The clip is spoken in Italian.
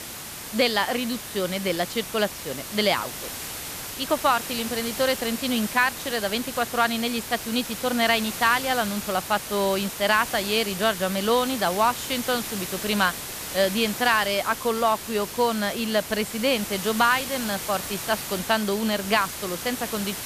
della riduzione della circolazione delle auto. Chico Forti, l'imprenditore trentino in carcere, da 24 anni negli Stati Uniti, tornerà in Italia. L'annuncio l'ha fatto in serata ieri Giorgia Meloni da Washington, subito prima eh, di entrare a colloquio con il presidente Joe Biden. Forti sta scontando un ergastolo senza